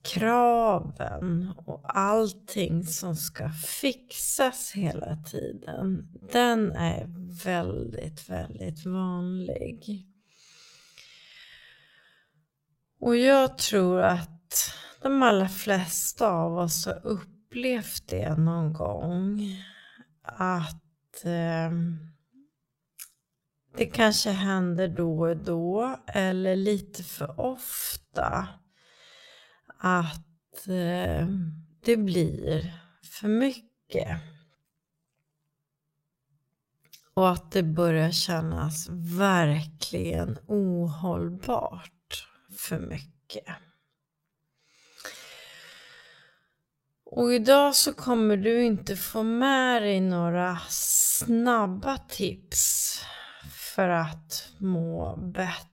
kraven och allting som ska fixas hela tiden. Den är väldigt, väldigt vanlig. Och jag tror att de allra flesta av oss har upplevt det någon gång. att... Eh, det kanske händer då och då eller lite för ofta att det blir för mycket. Och att det börjar kännas verkligen ohållbart för mycket. Och idag så kommer du inte få med dig några snabba tips för att må